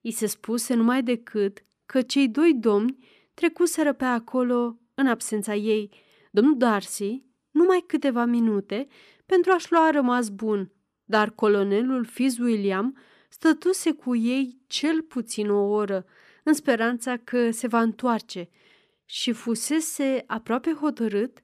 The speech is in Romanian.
I se spuse numai decât că cei doi domni trecuseră pe acolo în absența ei. Domnul Darcy, numai câteva minute, pentru a-și lua rămas bun, dar colonelul Fizz William tătuse cu ei cel puțin o oră, în speranța că se va întoarce și fusese aproape hotărât